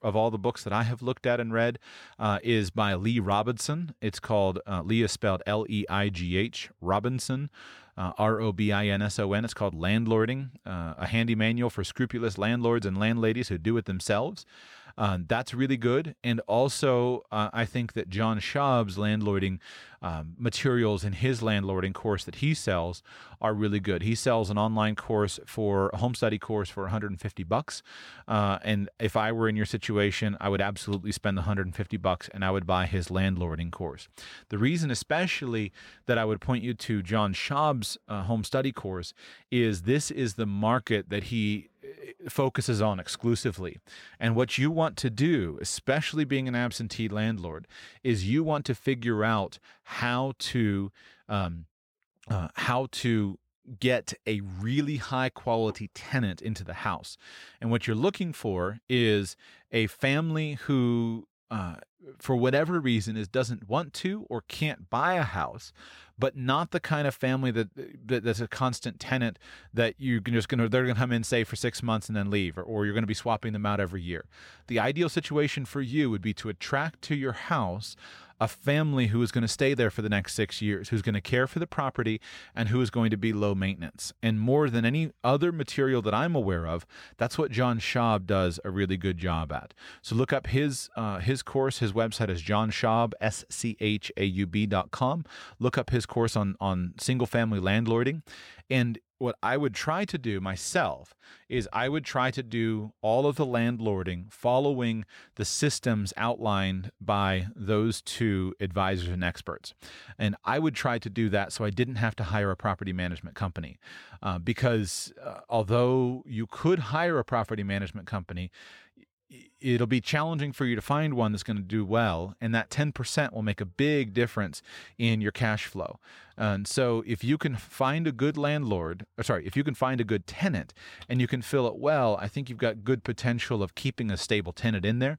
of all the books that I have looked at and read, uh, is by Lee Robinson. It's called, uh, Lee is spelled L E I G H, Robinson, uh, R O B I N S O N. It's called Landlording, uh, a handy manual for scrupulous landlords and landladies who do it themselves. Uh, that's really good and also uh, i think that john schaub's landlording um, materials and his landlording course that he sells are really good he sells an online course for a home study course for 150 bucks uh, and if i were in your situation i would absolutely spend the 150 bucks and i would buy his landlording course the reason especially that i would point you to john schaub's uh, home study course is this is the market that he focuses on exclusively and what you want to do especially being an absentee landlord is you want to figure out how to um, uh, how to get a really high quality tenant into the house and what you're looking for is a family who uh, for whatever reason, is doesn't want to or can't buy a house, but not the kind of family that, that that's a constant tenant that you're just gonna they're gonna come in say for six months and then leave, or, or you're gonna be swapping them out every year. The ideal situation for you would be to attract to your house. A family who is going to stay there for the next six years, who's going to care for the property, and who is going to be low maintenance. And more than any other material that I'm aware of, that's what John Schaub does a really good job at. So look up his uh, his course, his website is John Schaub, Look up his course on on single family landlording and what I would try to do myself is I would try to do all of the landlording following the systems outlined by those two advisors and experts. And I would try to do that so I didn't have to hire a property management company. Uh, because uh, although you could hire a property management company, It'll be challenging for you to find one that's going to do well, and that ten percent will make a big difference in your cash flow. And so if you can find a good landlord, or sorry, if you can find a good tenant and you can fill it well, I think you've got good potential of keeping a stable tenant in there